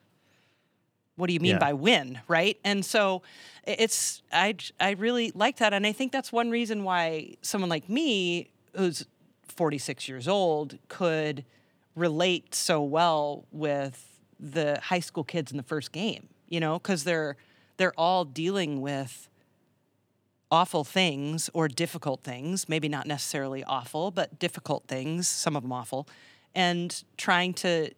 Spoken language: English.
what do you mean yeah. by win? Right. And so it's, I, I really like that. And I think that's one reason why someone like me, who's 46 years old, could relate so well with the high school kids in the first game, you know, because they're, they're all dealing with awful things or difficult things, maybe not necessarily awful, but difficult things, some of them awful, and trying to